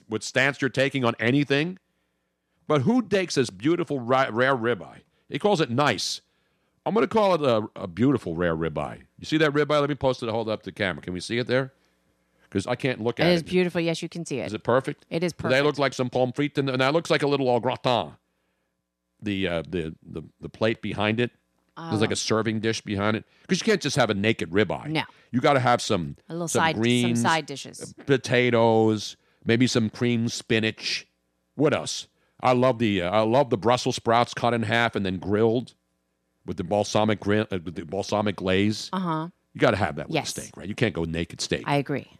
what stance you're taking on anything, but who takes this beautiful ra- rare ribeye? He calls it nice. I'm gonna call it a, a beautiful rare ribeye. You see that ribeye? Let me post it. Hold up the camera. Can we see it there? Because I can't look it at it. It is beautiful. Yes, you can see it. Is it perfect? It is perfect. They look like some palm frites, and that looks like a little au gratin. The uh, the the the plate behind it. There's like a serving dish behind it because you can't just have a naked ribeye. No, you got to have some, a little some side, greens, some side dishes, potatoes, maybe some cream spinach. What else? I love the uh, I love the Brussels sprouts cut in half and then grilled with the balsamic uh, with the balsamic glaze. Uh huh. You got to have that with yes. steak, right? You can't go naked steak. I agree.